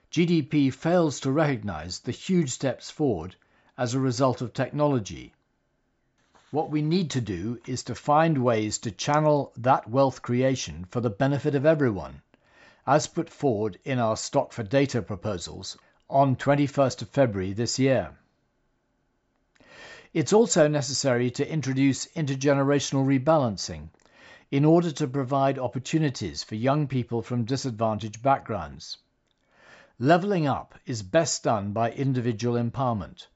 gdp fails to recognize the huge steps forward as a result of technology, what we need to do is to find ways to channel that wealth creation for the benefit of everyone, as put forward in our stock for data proposals on 21st of February this year. It's also necessary to introduce intergenerational rebalancing in order to provide opportunities for young people from disadvantaged backgrounds. Levelling up is best done by individual empowerment.